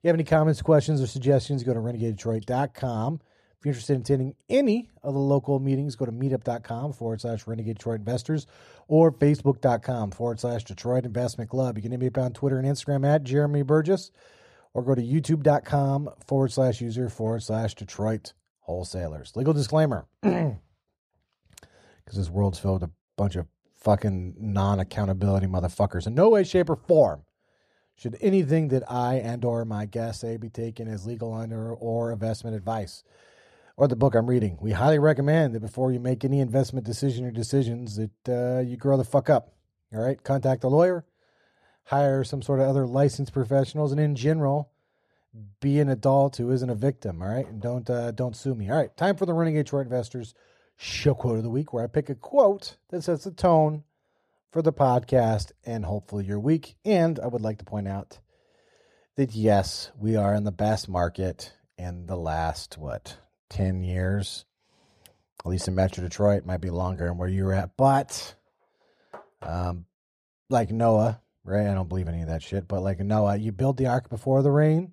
you have any comments, questions, or suggestions, go to com. If you're interested in attending any of the local meetings, go to meetup.com forward slash renegade Detroit investors or facebook.com forward slash Detroit investment club. You can hit me up on Twitter and Instagram at Jeremy Burgess or go to youtube.com forward slash user forward slash Detroit wholesalers. Legal disclaimer because this world's filled with a bunch of fucking non accountability motherfuckers in no way, shape or form should anything that I and or my guests say be taken as legal under or investment advice. Or the book I'm reading. We highly recommend that before you make any investment decision or decisions that uh, you grow the fuck up. All right. Contact a lawyer, hire some sort of other licensed professionals, and in general, be an adult who isn't a victim. All right. And don't, uh, don't sue me. All right. Time for the Running HR Investors show quote of the week where I pick a quote that sets the tone for the podcast and hopefully your week. And I would like to point out that yes, we are in the best market and the last what? Ten years, at least in Metro Detroit, it might be longer than where you are at. But, um, like Noah, right? I don't believe any of that shit. But like Noah, you build the ark before the rain.